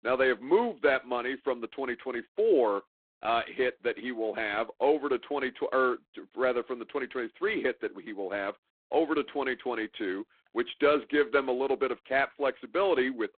Now they have moved that money from the 2024. Uh, hit that he will have over to 22 or rather from the 2023 hit that he will have over to 2022, which does give them a little bit of cap flexibility with